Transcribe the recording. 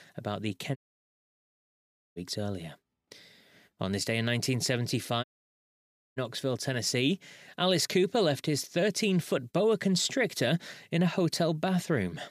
about the Kent weeks earlier. On this day in 1975, Knoxville, Tennessee, Alice Cooper left his 13 foot boa constrictor in a hotel bathroom.